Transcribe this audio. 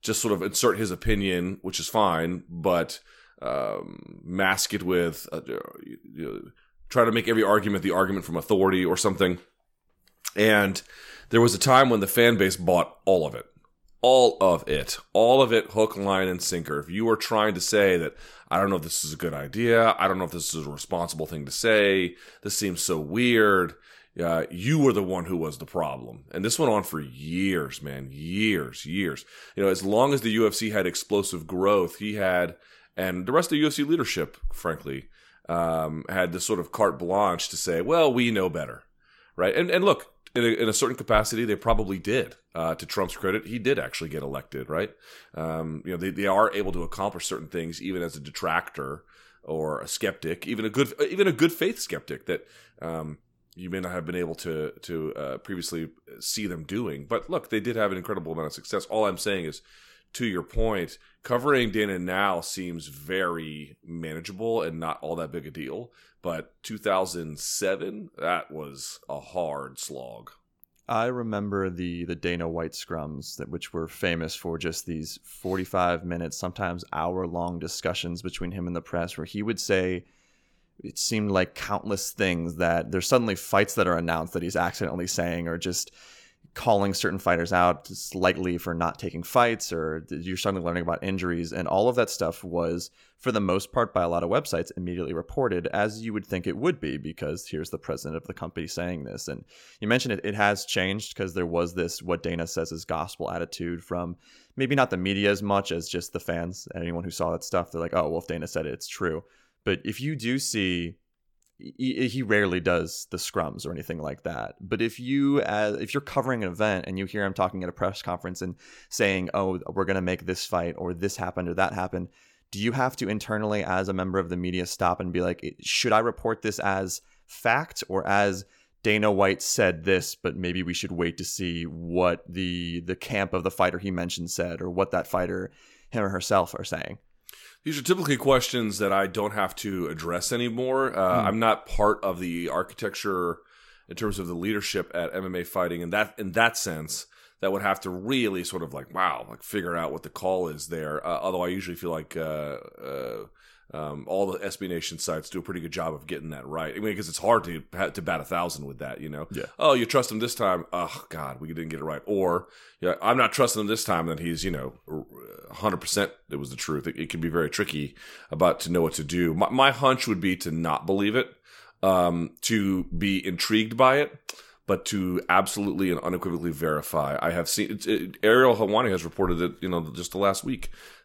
just sort of insert his opinion which is fine but um, mask it with a, you know, try to make every argument the argument from authority or something and there was a time when the fan base bought all of it all of it all of it hook line and sinker if you were trying to say that i don't know if this is a good idea i don't know if this is a responsible thing to say this seems so weird uh, you were the one who was the problem and this went on for years man years years you know as long as the ufc had explosive growth he had and the rest of the ufc leadership frankly um, had this sort of carte blanche to say well we know better right And and look in a, in a certain capacity, they probably did. Uh, to Trump's credit, he did actually get elected, right? Um, you know, they, they are able to accomplish certain things, even as a detractor or a skeptic, even a good, even a good faith skeptic that um, you may not have been able to to uh, previously see them doing. But look, they did have an incredible amount of success. All I'm saying is. To your point, covering Dana now seems very manageable and not all that big a deal. But 2007—that was a hard slog. I remember the the Dana White scrums that, which were famous for just these 45 minutes, sometimes hour long discussions between him and the press, where he would say it seemed like countless things that there's suddenly fights that are announced that he's accidentally saying or just. Calling certain fighters out slightly for not taking fights, or you're suddenly learning about injuries, and all of that stuff was, for the most part, by a lot of websites, immediately reported as you would think it would be. Because here's the president of the company saying this, and you mentioned it it has changed because there was this what Dana says is gospel attitude from maybe not the media as much as just the fans. Anyone who saw that stuff, they're like, Oh, well, if Dana said it, it's true. But if you do see he rarely does the scrums or anything like that. But if you as uh, if you're covering an event and you hear him talking at a press conference and saying, "Oh, we're gonna make this fight or this happened or that happened, do you have to internally as a member of the media stop and be like, should I report this as fact or as Dana White said this, but maybe we should wait to see what the the camp of the fighter he mentioned said or what that fighter him or herself are saying? These are typically questions that I don't have to address anymore. Uh, mm-hmm. I'm not part of the architecture in terms of the leadership at MMA fighting. In that in that sense, that would have to really sort of like wow, like figure out what the call is there. Uh, although I usually feel like. Uh, uh, um, all the Espionage sites do a pretty good job of getting that right. I mean, because it's hard to, to bat a thousand with that, you know? Yeah. Oh, you trust him this time. Oh, God, we didn't get it right. Or you know, I'm not trusting him this time that he's, you know, 100% it was the truth. It, it can be very tricky about to know what to do. My, my hunch would be to not believe it, um, to be intrigued by it but to absolutely and unequivocally verify i have seen it, it, ariel hawani has reported that you know just the last week